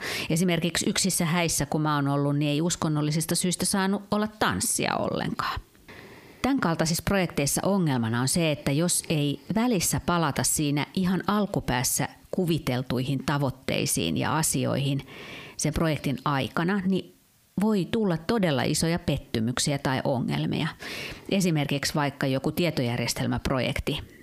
Esimerkiksi yksissä häissä, kun mä oon ollut, niin ei uskonnollisista syistä saanut olla tanssia ollenkaan. Tämän kaltaisissa projekteissa ongelmana on se, että jos ei välissä palata siinä ihan alkupäässä kuviteltuihin tavoitteisiin ja asioihin sen projektin aikana, niin voi tulla todella isoja pettymyksiä tai ongelmia. Esimerkiksi vaikka joku tietojärjestelmäprojekti,